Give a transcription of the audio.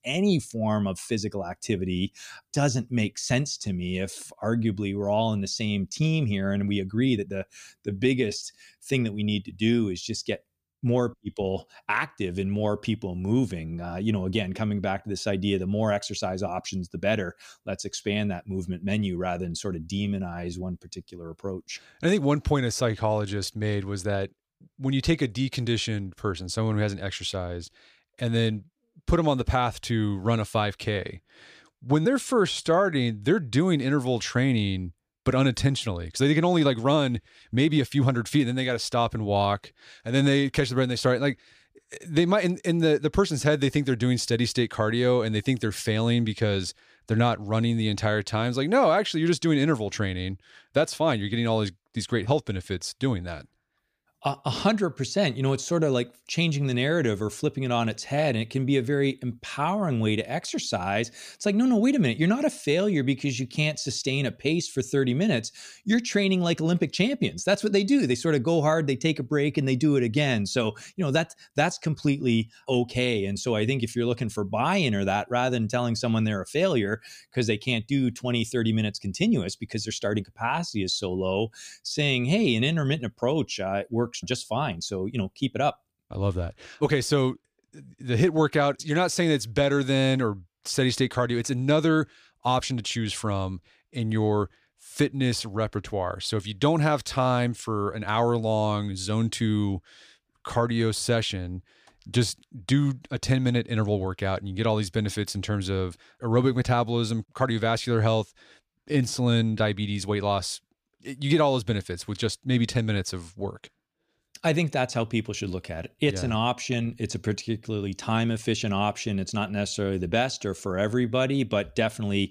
any form of physical activity doesn't make sense to me. If arguably we're all in the same team here, and we agree that the the biggest thing that we need to do is just get more people active and more people moving. Uh, you know, again, coming back to this idea the more exercise options, the better. Let's expand that movement menu rather than sort of demonize one particular approach. And I think one point a psychologist made was that when you take a deconditioned person, someone who hasn't exercised, and then put them on the path to run a 5K, when they're first starting, they're doing interval training. But unintentionally, because so they can only like run maybe a few hundred feet and then they got to stop and walk and then they catch the breath and they start. Like they might, in, in the, the person's head, they think they're doing steady state cardio and they think they're failing because they're not running the entire time. It's like, no, actually, you're just doing interval training. That's fine. You're getting all these these great health benefits doing that. A uh, 100%. You know, it's sort of like changing the narrative or flipping it on its head. And it can be a very empowering way to exercise. It's like, no, no, wait a minute. You're not a failure because you can't sustain a pace for 30 minutes. You're training like Olympic champions. That's what they do. They sort of go hard, they take a break, and they do it again. So, you know, that's that's completely okay. And so I think if you're looking for buy in or that, rather than telling someone they're a failure because they can't do 20, 30 minutes continuous because their starting capacity is so low, saying, hey, an intermittent approach uh, works. Just fine. So, you know, keep it up. I love that. Okay. So, the HIT workout, you're not saying it's better than or steady state cardio. It's another option to choose from in your fitness repertoire. So, if you don't have time for an hour long zone two cardio session, just do a 10 minute interval workout and you get all these benefits in terms of aerobic metabolism, cardiovascular health, insulin, diabetes, weight loss. You get all those benefits with just maybe 10 minutes of work. I think that's how people should look at it. It's yeah. an option. It's a particularly time efficient option. It's not necessarily the best or for everybody, but definitely